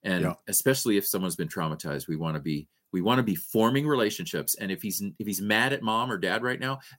And yeah. especially if someone's been traumatized, we want to be we want to be forming relationships and if he's if he's mad at mom or dad right now,